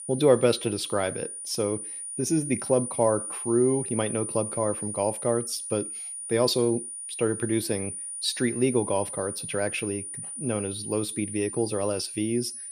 we'll do our best to describe it. So this is the Club Car Crew. You might know Club Car from golf carts, but they also started producing street legal golf carts, which are actually known as low speed vehicles or LSVs.